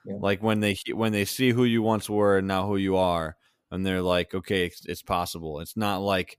Like when they when they see who you once were and now who you are, and they're like, okay, it's, it's possible. It's not like